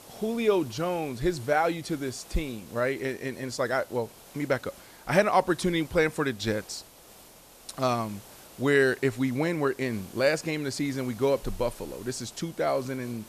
Julio Jones, his value to this team, right? And, and, and it's like I well, let me back up. I had an opportunity playing for the Jets. Um, where if we win, we're in. Last game of the season, we go up to Buffalo. This is